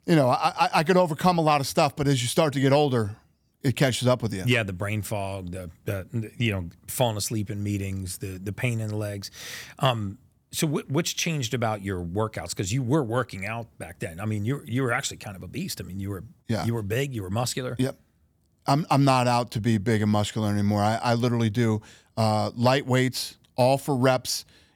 You know, I, I could overcome a lot of stuff, but as you start to get older, it catches up with you. Yeah, the brain fog, the, the you know falling asleep in meetings, the the pain in the legs. Um, So, w- what's changed about your workouts? Because you were working out back then. I mean, you you were actually kind of a beast. I mean, you were yeah you were big, you were muscular. Yep, I'm I'm not out to be big and muscular anymore. I, I literally do uh, light weights all for reps,